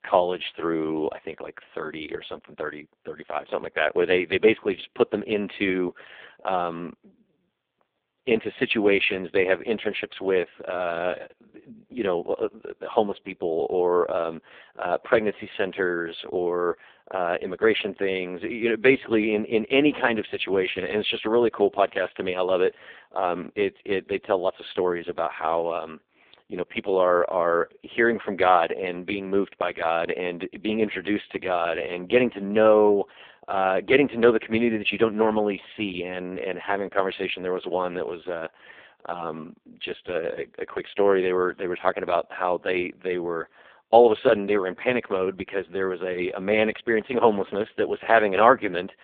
college through I think like 30 or something 30 35 something like that where they they basically just put them into um, into situations they have internships with uh, you know homeless people or um, uh, pregnancy centers or uh, immigration things you know basically in in any kind of situation and it's just a really cool podcast to me I love it um, it, it they tell lots of stories about how um, you know, people are are hearing from God and being moved by God and being introduced to God and getting to know, uh, getting to know the community that you don't normally see and and having a conversation. There was one that was uh, um, just a, a quick story. They were they were talking about how they they were. All of a sudden, they were in panic mode because there was a, a man experiencing homelessness that was having an argument